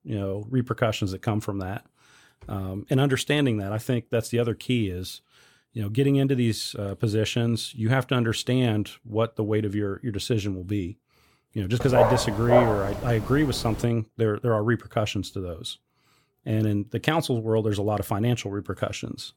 you know repercussions that come from that um, and understanding that i think that's the other key is you know getting into these uh, positions you have to understand what the weight of your your decision will be you know just because i disagree or i i agree with something there there are repercussions to those and in the council's world there's a lot of financial repercussions